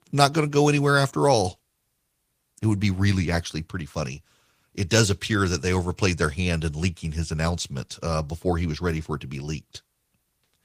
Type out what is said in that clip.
not going to go anywhere after all. It would be really actually pretty funny. It does appear that they overplayed their hand in leaking his announcement uh, before he was ready for it to be leaked.